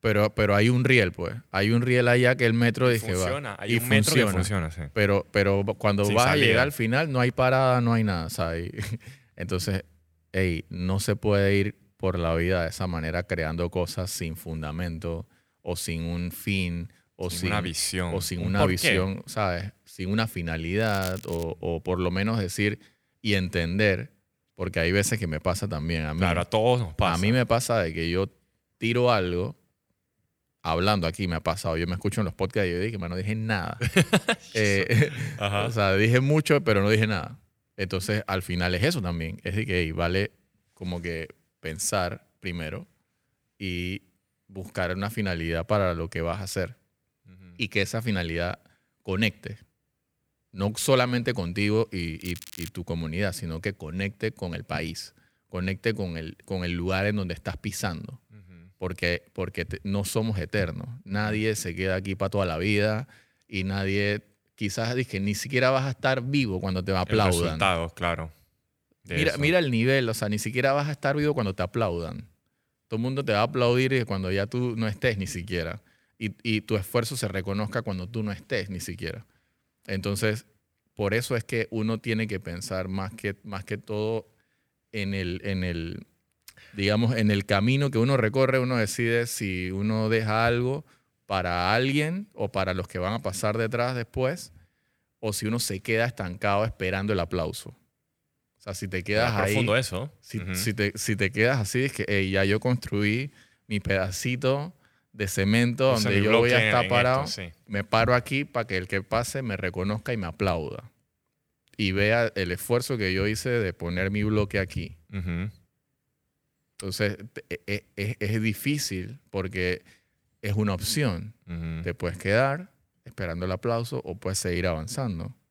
Pero, pero hay un riel, pues. Hay un riel allá que el metro y dice funciona. va. Funciona, hay y un funciona. Metro que funciona sí. pero, pero cuando sin vas salida. a llegar al final, no hay parada, no hay nada. ¿sabes? Entonces, ey, no se puede ir por la vida de esa manera creando cosas sin fundamento, o sin un fin, o sin, sin, sin una visión. O sin una visión, ¿sabes? Sin una finalidad, o, o por lo menos decir y entender, porque hay veces que me pasa también. A mí, claro, a todos nos pasa. A mí me pasa de que yo tiro algo. Hablando aquí, me ha pasado, yo me escucho en los podcasts y yo digo no que dije nada. eh, <Ajá. risa> o sea, dije mucho, pero no dije nada. Entonces, al final es eso también. Es que hey, vale como que pensar primero y buscar una finalidad para lo que vas a hacer. Uh-huh. Y que esa finalidad conecte. No solamente contigo y, y, y tu comunidad, sino que conecte con el país, conecte con el con el lugar en donde estás pisando. Uh-huh porque, porque te, no somos eternos. Nadie se queda aquí para toda la vida y nadie, quizás dije, es que ni siquiera vas a estar vivo cuando te aplaudan. claro. Mira, mira el nivel, o sea, ni siquiera vas a estar vivo cuando te aplaudan. Todo el mundo te va a aplaudir cuando ya tú no estés ni siquiera. Y, y tu esfuerzo se reconozca cuando tú no estés ni siquiera. Entonces, por eso es que uno tiene que pensar más que, más que todo en el... En el Digamos, en el camino que uno recorre, uno decide si uno deja algo para alguien o para los que van a pasar detrás después o si uno se queda estancado esperando el aplauso. O sea, si te quedas ahí... eso. Si, uh-huh. si, te, si te quedas así, es que ey, ya yo construí mi pedacito de cemento o sea, donde yo voy a estar parado. Esto, sí. Me paro aquí para que el que pase me reconozca y me aplauda. Y vea el esfuerzo que yo hice de poner mi bloque aquí. Uh-huh. Entonces es, es, es difícil porque es una opción. Uh-huh. Te puedes quedar esperando el aplauso o puedes seguir avanzando.